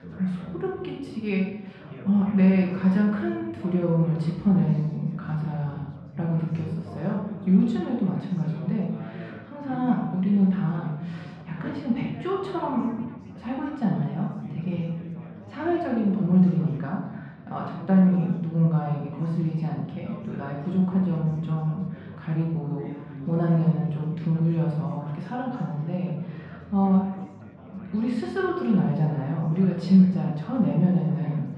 정말 소름 끼치게, 어, 내 가장 큰 두려움을 짚어낸 가사라고 느꼈었어요. 요즘에도 마찬가지인데, 항상 우리는 다 약간씩은 백조처럼 살고 있지 않나요? 되게 사회적인 동물들이니까, 어, 적당히 누군가에게 거슬리지 않게, 또 나의 부족한 점은 좀 가리고, 모난 데는 조금 둥글려서 그렇게 살아가는데, 어, 우리 스스로들은 알잖아요. 우리가 진짜 저 내면에는,